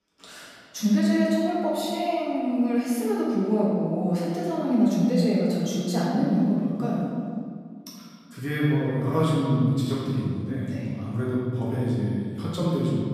중대재해처벌법 시행을 했음에도 불구하고 산재 사망이나 중대재해가 잘 줄지 않는 이유가 뭘까요? 그게 뭐 여러 뭐 지적들이 있는데 네. 뭐 아무래도 법의 이제 이 허점들이